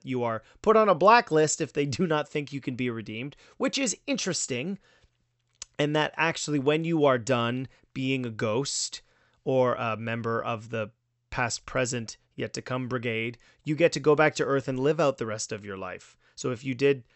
you are put on a blacklist if they do not think you can be redeemed, which is interesting. And that actually, when you are done being a ghost or a member of the Past, present, yet to come brigade, you get to go back to Earth and live out the rest of your life. So if you did,